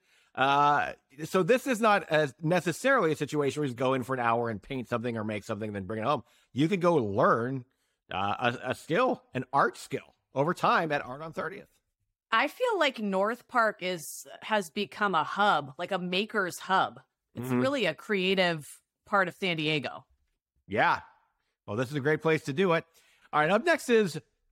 Uh, so this is not as necessarily a situation where you just go in for an hour and paint something or make something, and then bring it home. You can go learn uh, a, a skill, an art skill, over time at Art on Thirtieth. I feel like North Park is has become a hub, like a maker's hub. It's mm-hmm. really a creative part of San Diego. Yeah. Well, this is a great place to do it. All right. Up next is